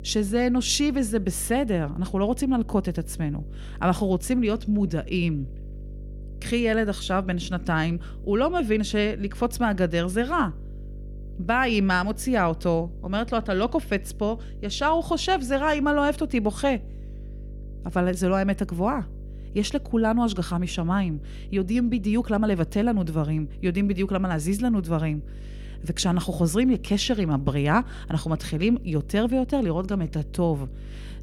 שזה אנושי וזה בסדר, אנחנו לא רוצים להלקוט את עצמנו. אבל אנחנו רוצים להיות מודעים. קחי ילד עכשיו, בן שנתיים, הוא לא מבין שלקפוץ מהגדר זה רע. באה אמא, מוציאה אותו, אומרת לו, אתה לא קופץ פה, ישר הוא חושב, זה רע, אמא לא אוהבת אותי, בוכה. אבל זה לא האמת הגבוהה. יש לכולנו השגחה משמיים. יודעים בדיוק למה לבטל לנו דברים. יודעים בדיוק למה להזיז לנו דברים. וכשאנחנו חוזרים לקשר עם הבריאה, אנחנו מתחילים יותר ויותר לראות גם את הטוב.